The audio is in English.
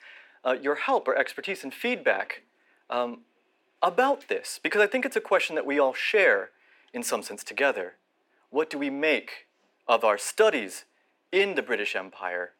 uh, your help or expertise and feedback. Um, about this, because I think it's a question that we all share in some sense together. What do we make of our studies in the British Empire